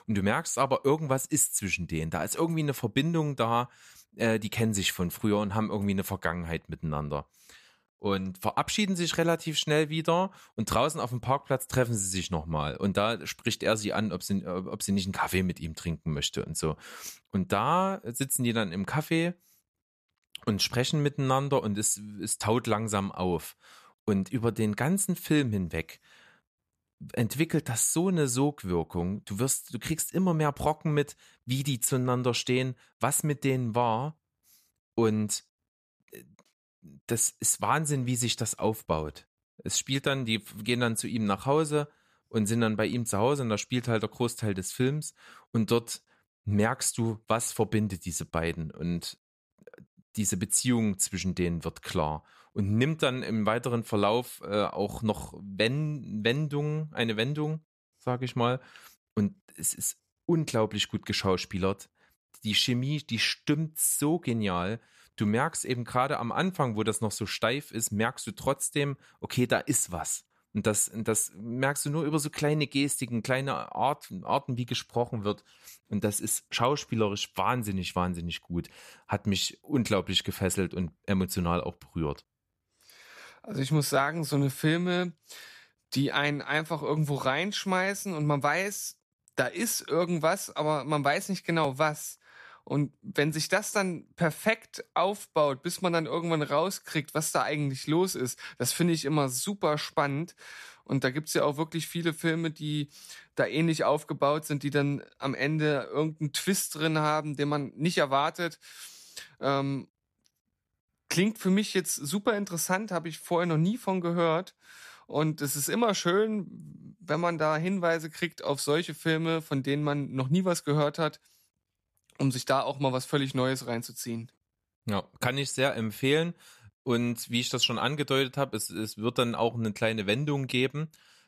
Und du merkst aber, irgendwas ist zwischen denen. Da ist irgendwie eine Verbindung da. Äh, die kennen sich von früher und haben irgendwie eine Vergangenheit miteinander. Und verabschieden sich relativ schnell wieder und draußen auf dem Parkplatz treffen sie sich nochmal und da spricht er sie an, ob sie, ob sie nicht einen Kaffee mit ihm trinken möchte und so. Und da sitzen die dann im Kaffee und sprechen miteinander und es, es taut langsam auf. Und über den ganzen Film hinweg entwickelt das so eine Sogwirkung. Du wirst, du kriegst immer mehr Brocken mit, wie die zueinander stehen, was mit denen war und das ist Wahnsinn, wie sich das aufbaut. Es spielt dann, die gehen dann zu ihm nach Hause und sind dann bei ihm zu Hause und da spielt halt der Großteil des Films und dort merkst du, was verbindet diese beiden und diese Beziehung zwischen denen wird klar und nimmt dann im weiteren Verlauf äh, auch noch Wendungen, eine Wendung, sage ich mal. Und es ist unglaublich gut geschauspielert. Die Chemie, die stimmt so genial. Du merkst eben gerade am Anfang, wo das noch so steif ist, merkst du trotzdem, okay, da ist was. Und das das merkst du nur über so kleine Gestiken, kleine Arten, wie gesprochen wird. Und das ist schauspielerisch wahnsinnig, wahnsinnig gut. Hat mich unglaublich gefesselt und emotional auch berührt. Also, ich muss sagen, so eine Filme, die einen einfach irgendwo reinschmeißen und man weiß, da ist irgendwas, aber man weiß nicht genau was. Und wenn sich das dann perfekt aufbaut, bis man dann irgendwann rauskriegt, was da eigentlich los ist, das finde ich immer super spannend. Und da gibt es ja auch wirklich viele Filme, die da ähnlich aufgebaut sind, die dann am Ende irgendeinen Twist drin haben, den man nicht erwartet. Ähm, klingt für mich jetzt super interessant, habe ich vorher noch nie von gehört. Und es ist immer schön, wenn man da Hinweise kriegt auf solche Filme, von denen man noch nie was gehört hat. Um sich da auch mal was völlig Neues reinzuziehen. Ja, kann ich sehr empfehlen. Und wie ich das schon angedeutet habe, es, es wird dann auch eine kleine Wendung geben.